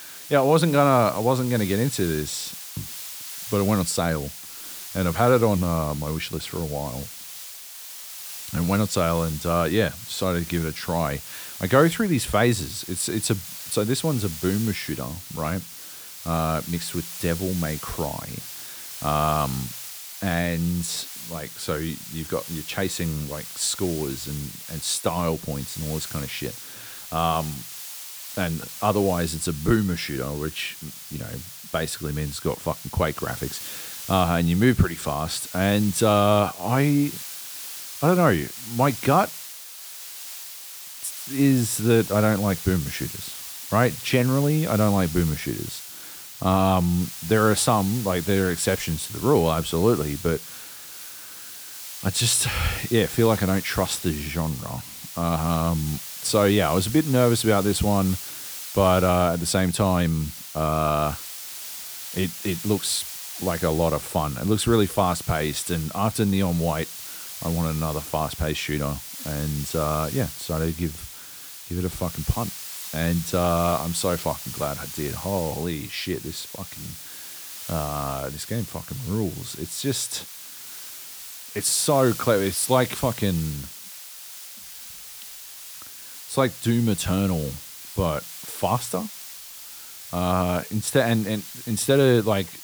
yeah i wasn't gonna i wasn't gonna get into this but it went on sale and i've had it on uh, my wish list for a while and went on sale and uh yeah decided to give it a try i go through these phases it's it's a so this one's a boomer shooter right uh mixed with devil may cry um and like so you've got you're chasing like scores and, and style points and all this kind of shit um and otherwise it's a boomer shooter which you know basically means it's got fucking quake graphics uh and you move pretty fast and uh i i don't know my gut is that i don't like boomer shooters right generally i don't like boomer shooters um there are some like there are exceptions to the rule absolutely but I just yeah feel like I don't trust the genre um so yeah I was a bit nervous about this one but uh, at the same time uh it it looks like a lot of fun it looks really fast paced and after Neon White I wanted another fast paced shooter and uh yeah so I give give it a fucking punt and uh, I'm so fucking glad I did. Holy shit, this fucking uh, this game fucking rules. It's just it's so clever it's like fucking it's like Doom Eternal, but faster. Uh, instead and, and instead of like